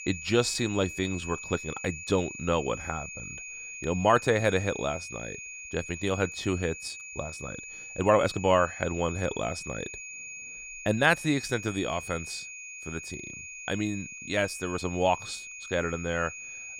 it just seemed like things were clicking, and I don't know what happened. You know, Marte had a hit last night, Jeff McNeil had two hits last night, Eduardo Escobar had one hit last night. And that's the extent of the offense for the team. I mean, yes, there were some walks scattered in there.